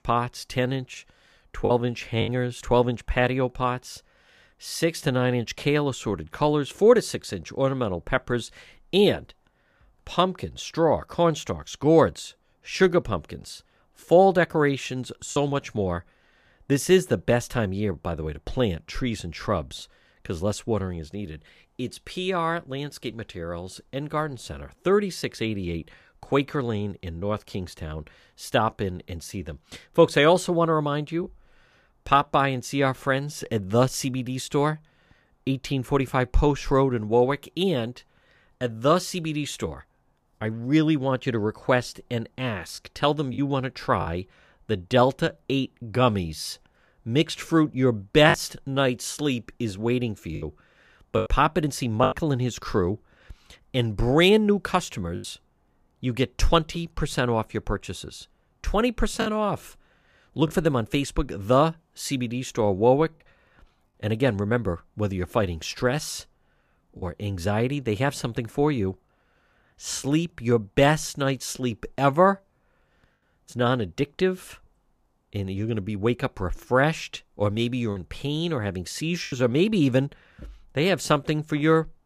pots, 10-inch, 12-inch hangers, 12-inch patio pots. Six to nine-inch kale, assorted colors; four to six-inch ornamental peppers, and pumpkins, straw, corn stalks, gourds, sugar pumpkins, fall decorations, so much more. This is the best time of year, by the way, to plant trees and shrubs because less watering is needed. It's PR Landscape Materials and Garden Center, 3688 Quaker Lane in North Kingstown. Stop in and see them, folks. I also want to remind you pop by and see our friends at the cbd store 1845 post road in warwick and at the cbd store i really want you to request and ask tell them you want to try the delta 8 gummies mixed fruit your best night's sleep is waiting for you but pop it and see michael and his crew and brand new customers you get 20% off your purchases 20% off look for them on facebook the CBD store Warwick. And again, remember, whether you're fighting stress or anxiety, they have something for you. Sleep your best night's sleep ever. It's non addictive. And you're going to be wake up refreshed, or maybe you're in pain or having seizures, or maybe even they have something for your